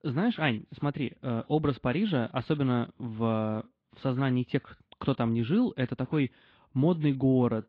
Знаешь, Ань, смотри, образ Парижа, особенно в, в сознании тех, кто там не жил, это такой модный город,